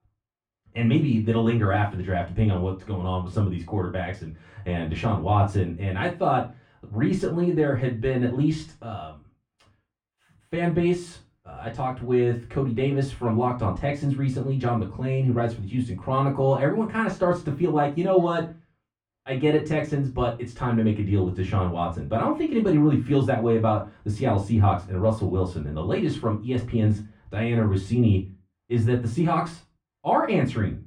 And maybe that'll linger after the draft, depending on what's going on with some of these quarterbacks and and Deshaun Watson. And I thought recently there had been at least. Um, Fan base. Uh, I talked with Cody Davis from Locked on Texans recently, John McClain, who writes for the Houston Chronicle. Everyone kind of starts to feel like, you know what? I get it, Texans, but it's time to make a deal with Deshaun Watson. But I don't think anybody really feels that way about the Seattle Seahawks and Russell Wilson. And the latest from ESPN's Diana Rossini is that the Seahawks are answering